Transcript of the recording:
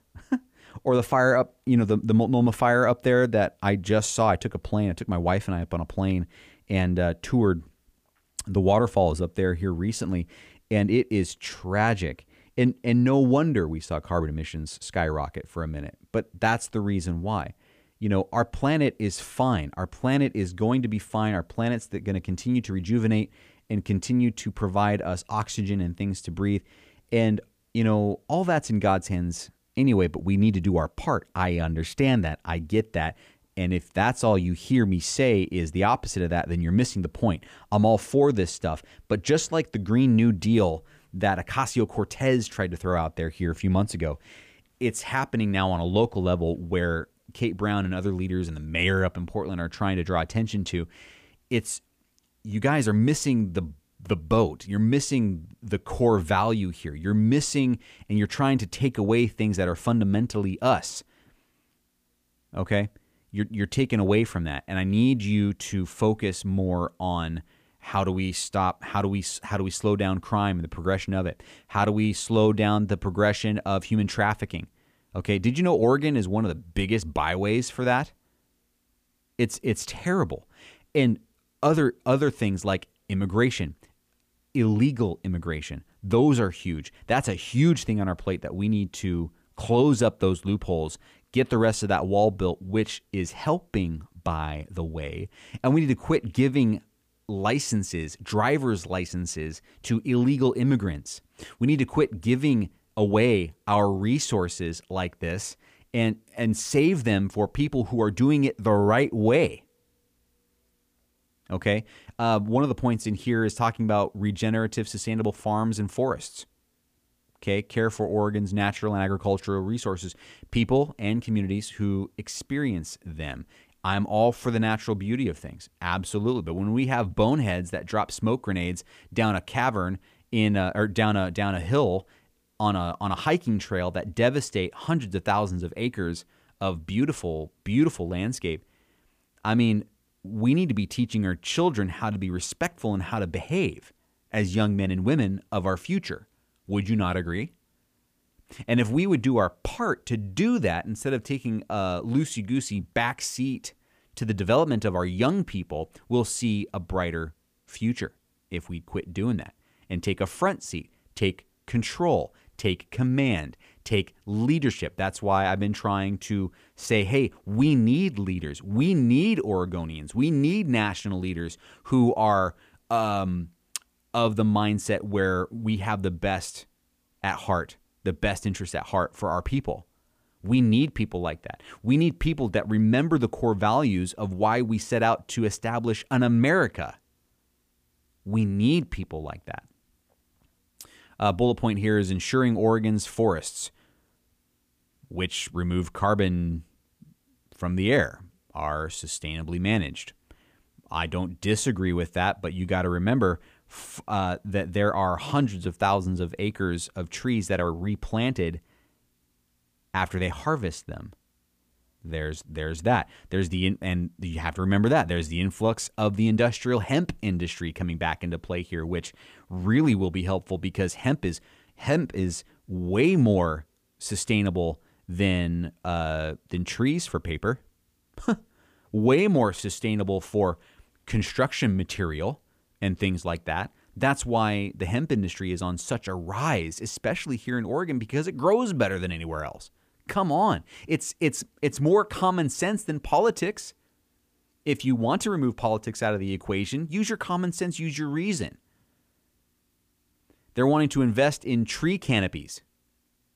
or the fire up, you know, the the Moma fire up there that I just saw. I took a plane. I took my wife and I up on a plane and uh, toured the waterfalls up there here recently, and it is tragic. and And no wonder we saw carbon emissions skyrocket for a minute. But that's the reason why. You know, our planet is fine. Our planet is going to be fine. Our planet's going to continue to rejuvenate and continue to provide us oxygen and things to breathe. And you know, all that's in God's hands anyway but we need to do our part i understand that i get that and if that's all you hear me say is the opposite of that then you're missing the point i'm all for this stuff but just like the green new deal that acacio cortez tried to throw out there here a few months ago it's happening now on a local level where kate brown and other leaders and the mayor up in portland are trying to draw attention to it's you guys are missing the the boat. You're missing the core value here. You're missing, and you're trying to take away things that are fundamentally us. Okay, you're you're taken away from that, and I need you to focus more on how do we stop, how do we how do we slow down crime and the progression of it? How do we slow down the progression of human trafficking? Okay, did you know Oregon is one of the biggest byways for that? It's it's terrible, and other other things like immigration illegal immigration. Those are huge. That's a huge thing on our plate that we need to close up those loopholes, get the rest of that wall built which is helping by the way, and we need to quit giving licenses, driver's licenses to illegal immigrants. We need to quit giving away our resources like this and and save them for people who are doing it the right way. Okay? Uh, one of the points in here is talking about regenerative, sustainable farms and forests. Okay, care for Oregon's natural and agricultural resources, people and communities who experience them. I'm all for the natural beauty of things, absolutely. But when we have boneheads that drop smoke grenades down a cavern in a, or down a down a hill on a on a hiking trail that devastate hundreds of thousands of acres of beautiful beautiful landscape, I mean we need to be teaching our children how to be respectful and how to behave as young men and women of our future would you not agree and if we would do our part to do that instead of taking a loosey goosey back seat to the development of our young people we'll see a brighter future if we quit doing that and take a front seat take control take command Take leadership. That's why I've been trying to say hey, we need leaders. We need Oregonians. We need national leaders who are um, of the mindset where we have the best at heart, the best interest at heart for our people. We need people like that. We need people that remember the core values of why we set out to establish an America. We need people like that. A uh, bullet point here is ensuring Oregon's forests. Which remove carbon from the air are sustainably managed. I don't disagree with that, but you got to remember uh, that there are hundreds of thousands of acres of trees that are replanted after they harvest them. There's, there's that. There's the in, and you have to remember that there's the influx of the industrial hemp industry coming back into play here, which really will be helpful because hemp is, hemp is way more sustainable. Than, uh, than trees for paper. Way more sustainable for construction material and things like that. That's why the hemp industry is on such a rise, especially here in Oregon, because it grows better than anywhere else. Come on. It's, it's, it's more common sense than politics. If you want to remove politics out of the equation, use your common sense, use your reason. They're wanting to invest in tree canopies.